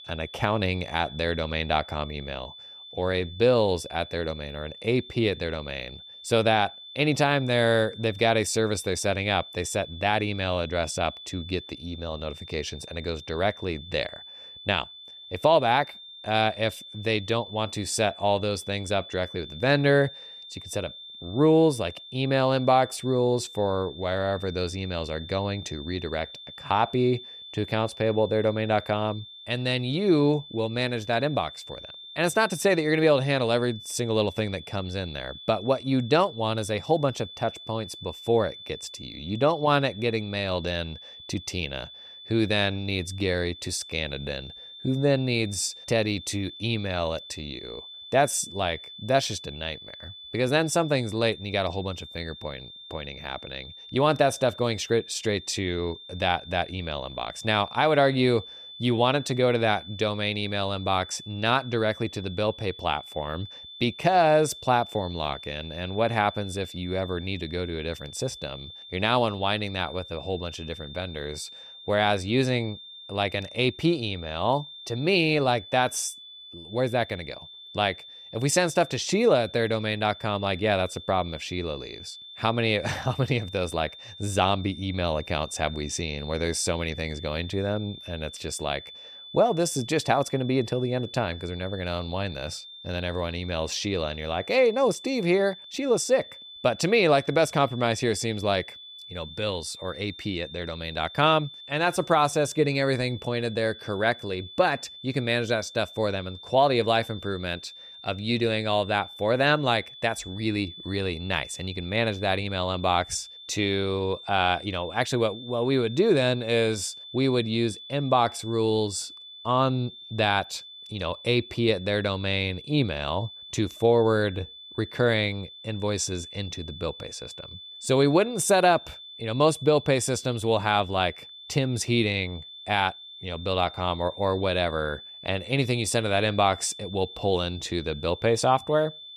an accounting at their domain.com email. Or a bills at their domain, or an AP at their domain, so that anytime they're they've got a service they're setting up, they set that email address up to get the email notifications, and it goes directly there. Now, a fallback uh, if they don't want to set all those things up directly with the vendor, so you can set up rules like email inbox rules for wherever those emails are going to redirect a copy to accounts payable at theirdomain.com, and then you will manage that inbox for them. And it's not to say that you're gonna be able to handle every single little thing that comes in there, but what you don't want is a whole bunch of touch points before it gets to you. You don't want it getting mailed in to Tina, who then needs Gary to scan it in, who then needs Teddy to email it to you. That's like, that's just a nightmare because then something's late and you got a whole bunch of finger point- pointing happening. You want that stuff going straight, straight to that that email inbox. Now, I would argue you want it to go to that domain email inbox, not directly to the bill pay platform because platform lock-in and what happens if you ever need to go to a different system? You're now unwinding that with a whole bunch of different vendors whereas using like an AP email to me, like that's where is that going to go? Like if we send stuff to Sheila at theirdomain.com, like yeah, that's a problem if Sheila leaves. How many, how many of those like zombie email accounts have we seen where there's so many things going to them, and it's just like, well, this is just how it's going to be until the end of time because we're never going to unwind this. And then everyone emails Sheila, and you're like, hey, no, Steve here, Sheila's sick. But to me, like the best compromise here seems like you know bills or ap at their domain.com and that's a process getting everything pointed there correctly but you can manage that stuff for them and the quality of life improvement of you doing all of that for them like that's really really nice and you can manage that email inbox to uh you know actually what what we would do then is we would use inbox rules on that you know ap at their domain email to forward Recurring invoices into the bill pay system. So we wouldn't set up, you know, most bill pay systems will have like Tim's heating at, you know, bill.com or, or whatever. And anything you send to that inbox, it will pull into the bill pay software.